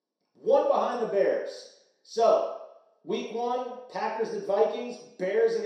One behind the Bears. So, Week One: Packers at Vikings. Bears